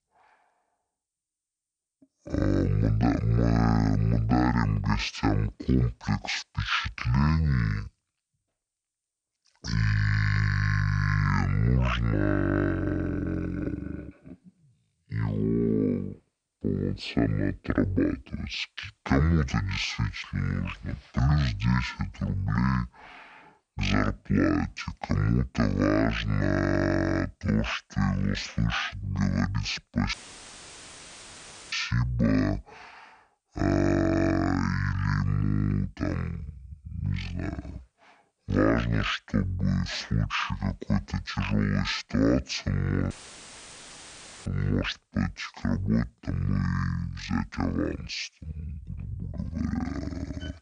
Мы, мы, мы дарим гостям комплекс впечатлений, и нужно его полноценно отрабатывать. Кому-то действительно нужно плюс 10 рублей к зарплате, кому-то важно то, что его слышат, говорит спасибо или ему там, не знаю, важно, чтобы в случае какой-то тяжелой ситуации он может пойти к работе там и взять аванс, там, грубо говоря,